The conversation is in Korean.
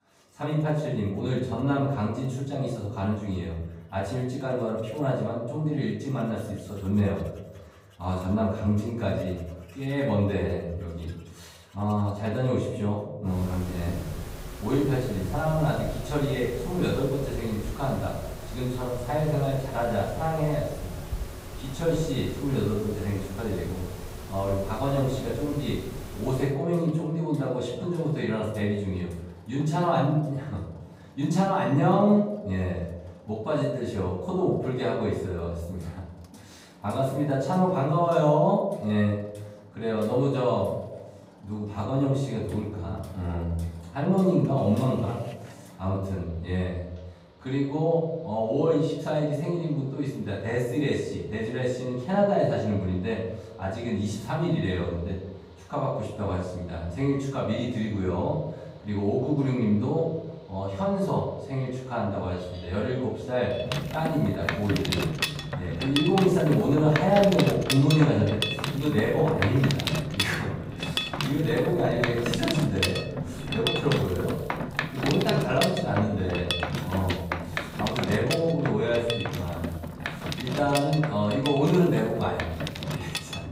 3287님 오늘 전남 강진 출장이 있어서 가는 중이에요. 아침 일찍 가는 거라 피곤하지만 쫑디를 일찍 만날 수 있어서 좋네요. 아 어, 전남 강진까지 꽤 먼데 여기. 아잘 어, 다녀오십시오 어, 강진에. 5187님 사랑하는 아들 기철이의 28번째 생일 축하한다. 지금처럼 사회생활 잘하자 사랑해 하셨습니다. 기철씨 28번째 생일 축하드리고 어, 그리고 박원영 씨가 쫑디 옷세 꼬맹이 종디 본다고 10분 전부터 일어나서 데뷔 중이요 윤찬호 안녕 윤찬호 안녕 예. 목 빠지듯이요 코도 못 풀게 하고 있어요 맞습니다 반갑습니다 찬호 반가워요 예. 그래요 너무 저 누구 박원영 씨가 누굴까 음. 할머니인가 엄마인가 아무튼 예 그리고 어, 5월 24일이 생일인 분또 있습니다 데즈레씨데즈레씨는 데스레시. 캐나다에 사시는 분인데 아직은 23일이래요 근데 축하받고 싶다고 하셨습니다. 생일 축하 미리 드리고요. 그리고 5996 님도, 어, 현서 생일 축하한다고 하셨습니다. 17살 딸입니다. 고1. 예. 그리고 1014 님, 오늘은 하얀 내복 굿모닝 하셨는데, 이거 내복 아닙니다. 이거, 이거 내복이 아니고 그냥 티셔츠인데, 내복처럼 보여요? 몸에 딱달라붙지는 않는데, 어, 아무튼 내복으로 오해할 수도 있구나. 일단은 어, 이거 오늘은 내보가 아닙니다. 자